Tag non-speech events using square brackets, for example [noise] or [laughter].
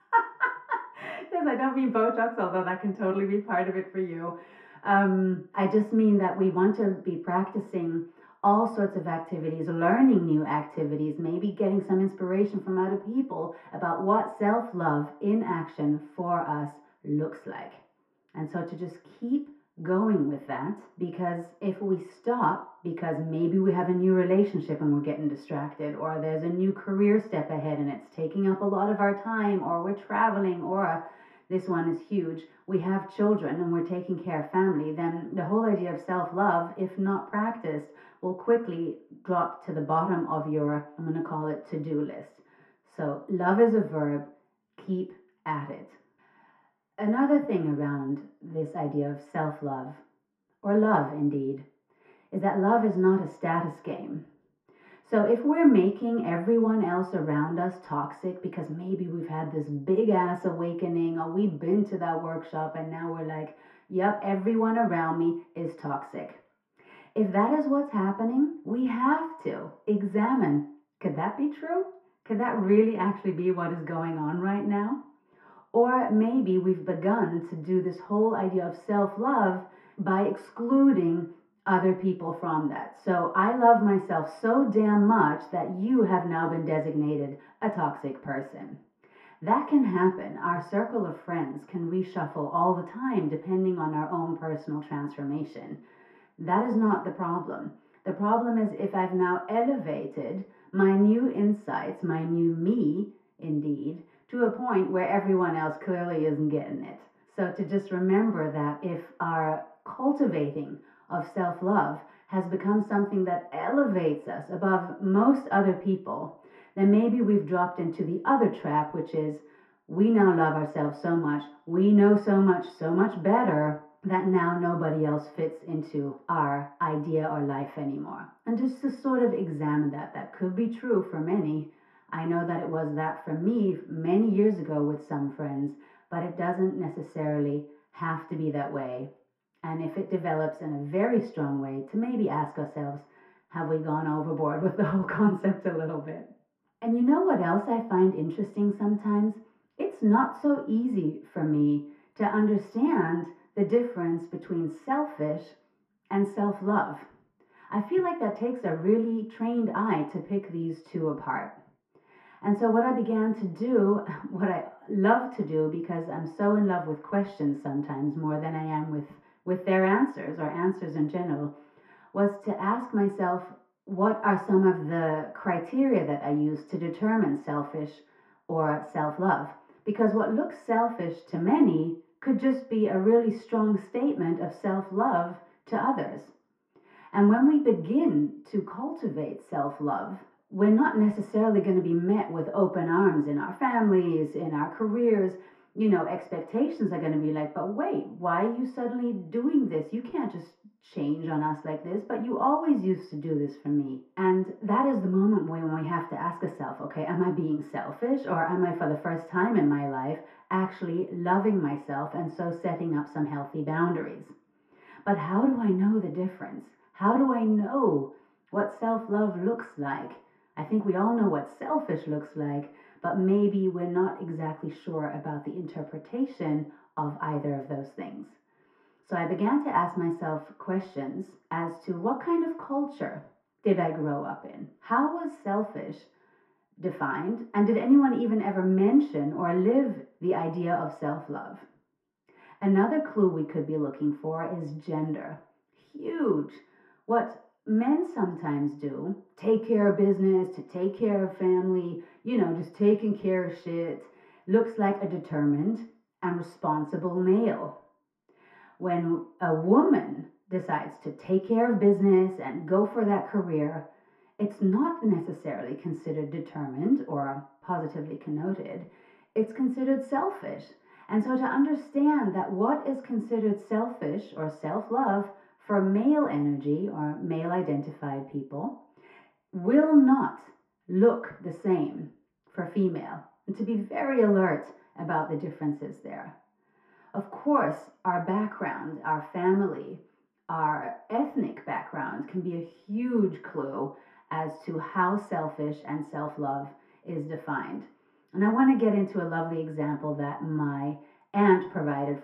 [laughs] yes, I don't mean Botox, although that can totally be part of it for you. Um, I just mean that we want to be practicing all sorts of activities, learning new activities, maybe getting some inspiration from other people about what self love in action for us looks like. And so to just keep going with that, because if we stop, because maybe we have a new relationship and we're getting distracted or there's a new career step ahead and it's taking up a lot of our time or we're traveling or this one is huge we have children and we're taking care of family then the whole idea of self-love if not practiced will quickly drop to the bottom of your I'm going to call it to-do list so love is a verb keep at it another thing around this idea of self-love or love indeed is that love is not a status game. So if we're making everyone else around us toxic because maybe we've had this big ass awakening or we've been to that workshop and now we're like, yep, everyone around me is toxic. If that is what's happening, we have to examine could that be true? Could that really actually be what is going on right now? Or maybe we've begun to do this whole idea of self love by excluding. Other people from that. So I love myself so damn much that you have now been designated a toxic person. That can happen. Our circle of friends can reshuffle all the time depending on our own personal transformation. That is not the problem. The problem is if I've now elevated my new insights, my new me, indeed, to a point where everyone else clearly isn't getting it. So to just remember that if our Cultivating of self love has become something that elevates us above most other people, then maybe we've dropped into the other trap, which is we now love ourselves so much, we know so much, so much better, that now nobody else fits into our idea or life anymore. And just to sort of examine that, that could be true for many. I know that it was that for me many years ago with some friends, but it doesn't necessarily have to be that way. And if it develops in a very strong way, to maybe ask ourselves, have we gone overboard with the whole concept a little bit? And you know what else I find interesting sometimes? It's not so easy for me to understand the difference between selfish and self love. I feel like that takes a really trained eye to pick these two apart. And so, what I began to do, what I love to do, because I'm so in love with questions sometimes more than I am with, with their answers or answers in general, was to ask myself, what are some of the criteria that I use to determine selfish or self love? Because what looks selfish to many could just be a really strong statement of self love to others. And when we begin to cultivate self love, we're not necessarily going to be met with open arms in our families, in our careers. You know, expectations are going to be like, but wait, why are you suddenly doing this? You can't just change on us like this, but you always used to do this for me. And that is the moment when we have to ask ourselves, okay, am I being selfish or am I for the first time in my life actually loving myself and so setting up some healthy boundaries? But how do I know the difference? How do I know what self love looks like? I think we all know what selfish looks like, but maybe we're not exactly sure about the interpretation of either of those things. So I began to ask myself questions as to what kind of culture did I grow up in? How was selfish defined? And did anyone even ever mention or live the idea of self love? Another clue we could be looking for is gender. Huge. What men sometimes do. Take care of business, to take care of family, you know, just taking care of shit, looks like a determined and responsible male. When a woman decides to take care of business and go for that career, it's not necessarily considered determined or positively connoted. It's considered selfish. And so to understand that what is considered selfish or self love for male energy or male identified people, Will not look the same for female, and to be very alert about the differences there. Of course, our background, our family, our ethnic background can be a huge clue as to how selfish and self love is defined. And I want to get into a lovely example that my aunt provided